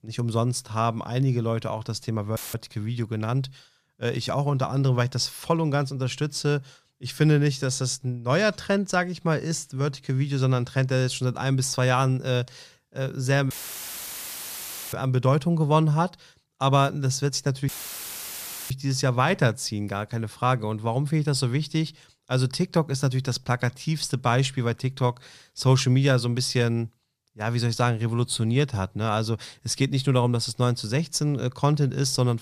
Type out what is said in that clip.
nicht umsonst haben einige Leute auch das Thema Vertical Video genannt äh, ich auch unter anderem weil ich das voll und ganz unterstütze ich finde nicht, dass das ein neuer Trend, sag ich mal, ist, Vertical Video, sondern ein Trend, der jetzt schon seit ein bis zwei Jahren äh, sehr an Bedeutung gewonnen hat. Aber das wird sich natürlich dieses Jahr weiterziehen, gar keine Frage. Und warum finde ich das so wichtig? Also TikTok ist natürlich das plakativste Beispiel, weil TikTok Social Media so ein bisschen ja, wie soll ich sagen, revolutioniert hat. Ne? Also es geht nicht nur darum, dass es 9 zu 16 äh, Content ist, sondern